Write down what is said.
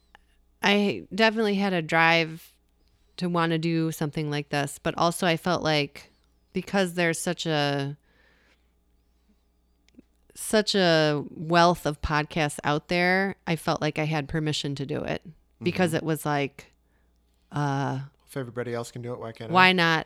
i definitely had a drive to want to do something like this but also i felt like because there's such a such a wealth of podcasts out there i felt like i had permission to do it because mm-hmm. it was like uh if everybody else can do it why can't why I? not